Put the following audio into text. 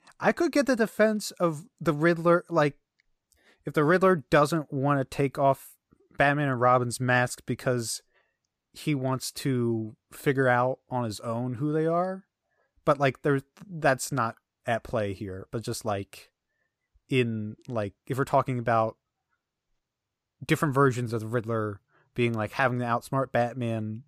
I could get the defense of the Riddler like if the Riddler doesn't want to take off Batman and Robin's mask because he wants to figure out on his own who they are, but like that's not at play here, but just like in like, if we're talking about different versions of the Riddler being like having the outsmart Batman,